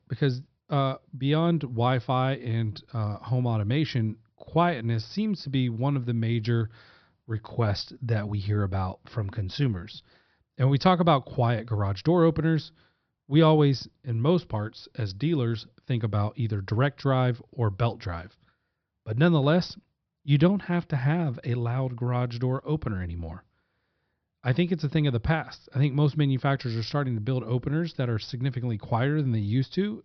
because uh, beyond Wi Fi and uh, home automation, quietness seems to be one of the major requests that we hear about from consumers. And when we talk about quiet garage door openers. We always, in most parts, as dealers, think about either direct drive or belt drive. But nonetheless, you don't have to have a loud garage door opener anymore i think it's a thing of the past i think most manufacturers are starting to build openers that are significantly quieter than they used to